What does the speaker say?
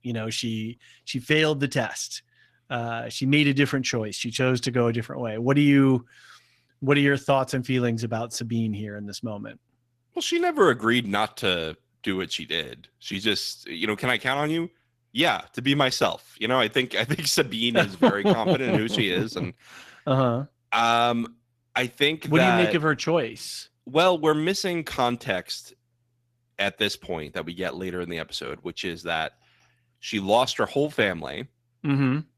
you know she she failed the test uh, she made a different choice she chose to go a different way what do you what are your thoughts and feelings about sabine here in this moment well she never agreed not to do what she did she just you know can i count on you yeah to be myself you know i think i think sabine is very confident in who she is and uh-huh um I think. What that, do you make of her choice? Well, we're missing context at this point that we get later in the episode, which is that she lost her whole family, mm-hmm.